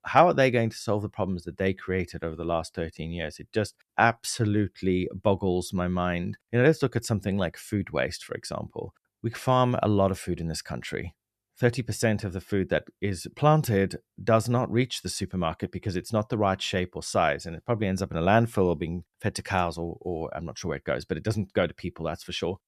how are they going to solve the problems that they created over the last 13 years? It just absolutely boggles my mind. You know, let's look at something like food waste, for example. We farm a lot of food in this country. 30% of the food that is planted does not reach the supermarket because it's not the right shape or size. And it probably ends up in a landfill or being fed to cows, or, or I'm not sure where it goes, but it doesn't go to people, that's for sure.